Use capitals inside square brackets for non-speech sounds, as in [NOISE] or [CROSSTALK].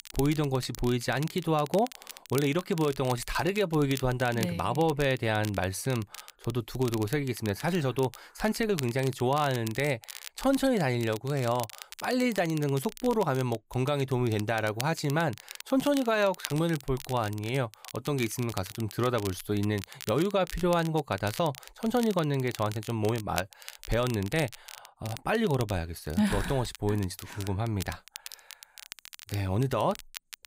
보이던 것이 보이지 않기도 하고, 원래 이렇게 보였던 것이 다르게 보이기도 한다는 네. 그 마법에 대한 말씀, 저도 두고두고 새기겠습니다. 사실 저도 산책을 굉장히 좋아하는데, 천천히 다니려고 해요. 빨리 다니는 건 속보로 가면 뭐 건강에 도움이 된다라고 하지만, 천천히 가야 장면을 볼거 아니에요. 어떤 게 있으면 가서 좀 들여다 볼 수도 있는 여유가 필요한 것 같아서, 천천히 걷는 게 저한테 좀 몸에 배웠는데, 빨리 걸어봐야겠어요. 또 어떤 것이 [LAUGHS] 보이는지도 궁금합니다. 네, 어느덧